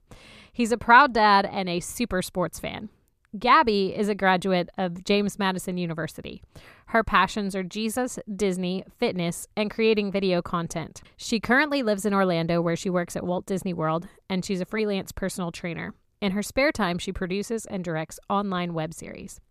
He's a proud dad and a super sports fan. Gabby is a graduate of James Madison University. Her passions are Jesus, Disney, fitness, and creating video content. She currently lives in Orlando, where she works at Walt Disney World, and she's a freelance personal trainer. In her spare time, she produces and directs online web series.